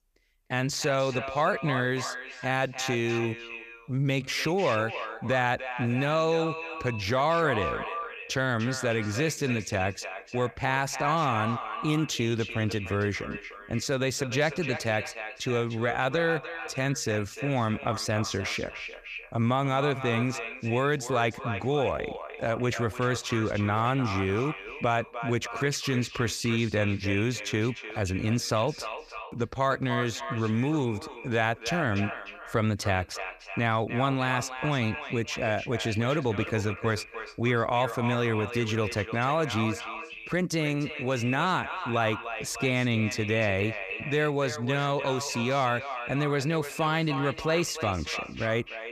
And so the partners had to make sure that no pejorative terms that exist in the text were passed on into the printed version. And so they subjected the text to a rather tensive form of censorship. Among other things, words like goy, uh, which refers to a non Jew. But which Christians perceived and Jews too as an insult, the partners removed that term from the text. Now, one last point, which uh, which is notable, because of course we are all familiar with digital technologies. Printing was not like scanning today. There was no OCR, and there was no find and replace function. Right,